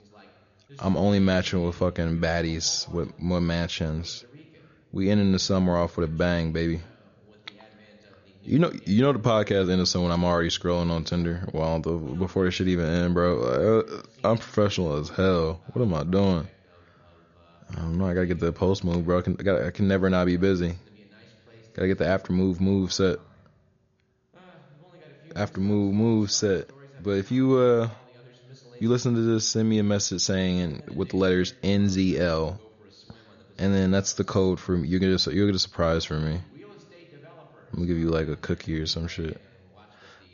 I'm only matching with fucking baddies with more mansions. We in the summer off with a bang, baby. You know, you know the podcast ends When I'm already scrolling on Tinder, while well, before it should even end bro, I'm professional as hell. What am I doing? I don't know. I gotta get the post move, bro. I can, I, gotta, I can never not be busy. Gotta get the after move move set. After move move set. But if you uh, if you listen to this, send me a message saying in, with the letters N Z L, and then that's the code for me. you. Can just you'll get a surprise for me. I'm gonna give you like a cookie or some shit,